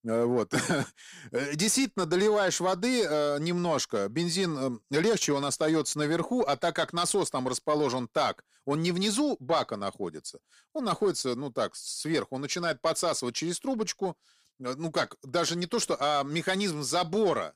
вот. Действительно, доливаешь воды немножко, бензин легче, он остается наверху, а так как насос там расположен так, он не внизу бака находится, он находится, ну, так, сверху, он начинает подсасывать через трубочку, ну как, даже не то, что, а механизм забора